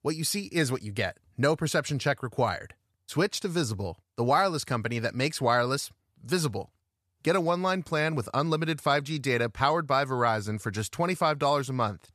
what you see is what you get. No perception check required. Switch to Visible, the wireless company that makes wireless visible. Get a one line plan with unlimited 5G data powered by Verizon for just $25 a month,